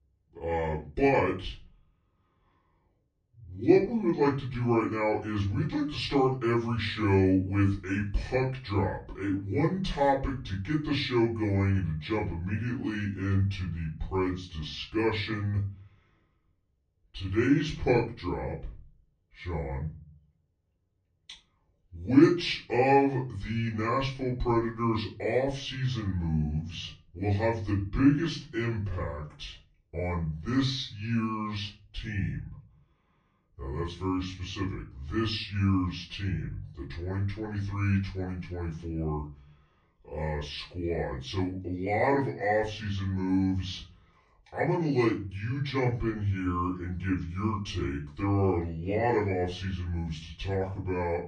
uh, but. What we would like to do right now is we'd like to start every show with a puck drop, a one topic to get the show going and to jump immediately into the Preds discussion. Today's puck drop, Sean, which of the Nashville Predators offseason moves will have the biggest impact on this year's team? Now, that's very specific this year's team, the 2023 2024 uh, squad. So, a lot of offseason moves i'm gonna let you jump in here and give your take there are a lot of offseason moves to talk about